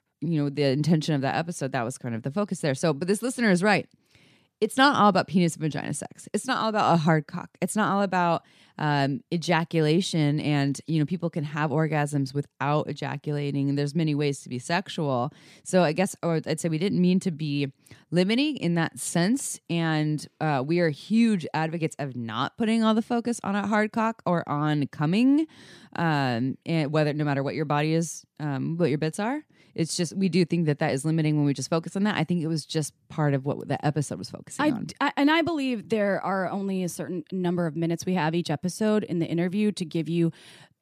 you know the intention of that episode that was kind of the focus there so but this listener is right it's not all about penis and vagina sex. It's not all about a hard cock. It's not all about. Um, ejaculation and you know, people can have orgasms without ejaculating, and there's many ways to be sexual. So, I guess, or I'd say we didn't mean to be limiting in that sense, and uh, we are huge advocates of not putting all the focus on a hard cock or on coming, um, and whether no matter what your body is, um, what your bits are, it's just we do think that that is limiting when we just focus on that. I think it was just part of what the episode was focusing on, I, and I believe there are only a certain number of minutes we have each episode. Episode in the interview to give you